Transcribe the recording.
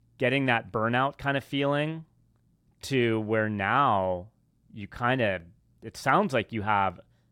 getting that burnout kind of feeling to where now you kind of it sounds like you have